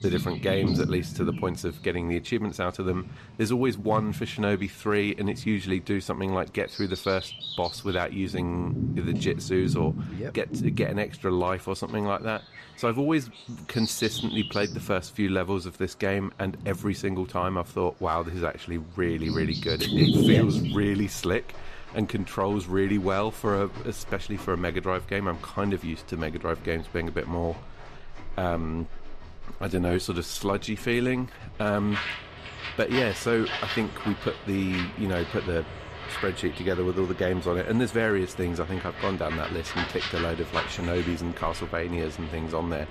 the different games, at least to the points of getting the achievements out of them, there's always one for Shinobi 3, and it's usually do something like get through the first without using the jitsus or yep. get get an extra life or something like that so i've always consistently played the first few levels of this game and every single time i've thought wow this is actually really really good it yeah. feels really slick and controls really well for a especially for a mega drive game i'm kind of used to mega drive games being a bit more um i don't know sort of sludgy feeling um but yeah so i think we put the you know put the spreadsheet together with all the games on it and there's various things i think i've gone down that list and ticked a load of like shinobis and castlevanias and things on there